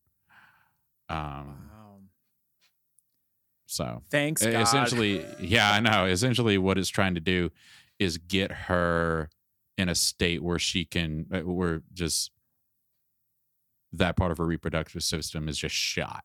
um wow. so thanks essentially God. yeah i know essentially what it's trying to do is get her in a state where she can where just that part of her reproductive system is just shot